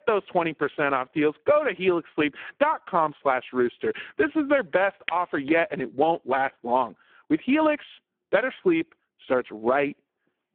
those 20% off deals. Go to HelixSleep.com/rooster. This is their best offer yet. And it won't last long with Helix. Better sleep starts right